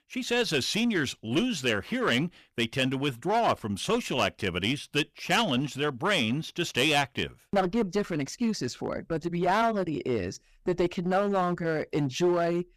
She says as seniors lose their hearing, they tend to withdraw from social activities that challenge their brains to stay active. They'll give different excuses for it, but the reality is that they can no longer enjoy.